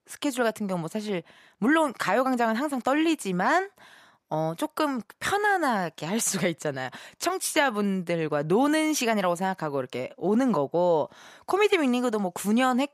스케줄 같은 경우, 뭐 사실, 물론, 가요강장은 항상 떨리지만, 어 조금 편안하게 할 수가 있잖아요. 청취자분들과 노는 시간이라고 생각하고 이렇게 오는 거고 코미디 밍링도 뭐 9년